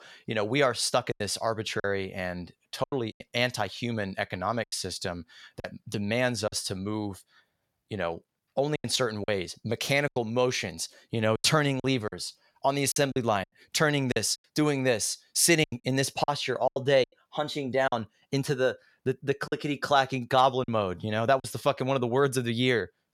you know we are stuck in this arbitrary and totally anti-human economic system that demands us to move you know only in certain ways mechanical motions you know turning levers on the assembly line turning this doing this sitting in this posture all day hunching down into the the, the clickety-clacking goblin mode you know that was the fucking one of the words of the year